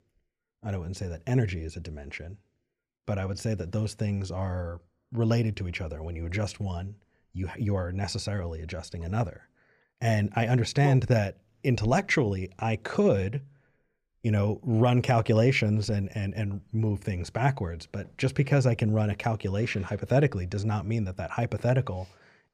I wouldn't say that energy is a dimension, but I would say that those things are related to each other. When you adjust one, you you are necessarily adjusting another. And I understand well, that intellectually, I could, you know run calculations and and and move things backwards but just because i can run a calculation hypothetically does not mean that that hypothetical